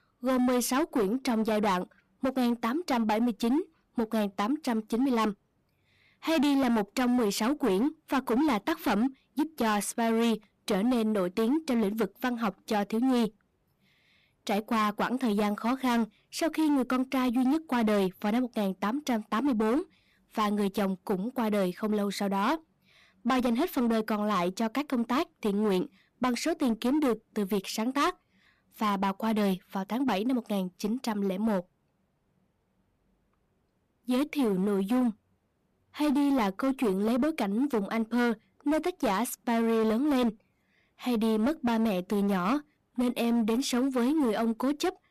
gồm 16 quyển trong giai đoạn 1879-1895. Heidi là một trong 16 quyển và cũng là tác phẩm giúp cho Sperry trở nên nổi tiếng trong lĩnh vực văn học cho thiếu nhi. Trải qua quãng thời gian khó khăn sau khi người con trai duy nhất qua đời vào năm 1884 và người chồng cũng qua đời không lâu sau đó, bà dành hết phần đời còn lại cho các công tác thiện nguyện bằng số tiền kiếm được từ việc sáng tác và bà qua đời vào tháng 7 năm 1901. Giới thiệu nội dung. Heidi là câu chuyện lấy bối cảnh vùng Alps nơi tác giả Spirey lớn lên. Heidi mất ba mẹ từ nhỏ nên em đến sống với người ông cố chấp